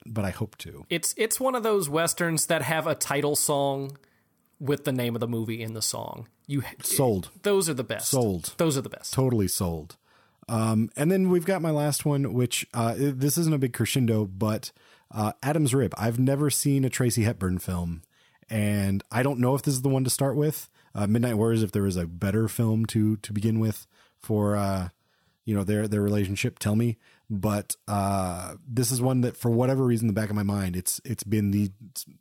but I hope to. It's it's one of those westerns that have a title song with the name of the movie in the song. You sold it, it, those are the best. Sold those are the best. Totally sold. Um, and then we've got my last one, which uh, this isn't a big crescendo, but uh, Adam's Rib. I've never seen a Tracy Hepburn film, and I don't know if this is the one to start with. Uh, Midnight Wars. If there is a better film to to begin with for uh, you know their, their relationship, tell me. But uh, this is one that, for whatever reason, in the back of my mind, it's it's been the